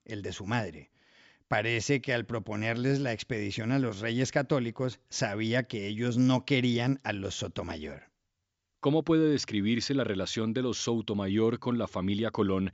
el de su madre. Parece que al proponerles la expedición a los reyes católicos sabía que ellos no querían a los Sotomayor. ¿Cómo puede describirse la relación de los Sotomayor con la familia Colón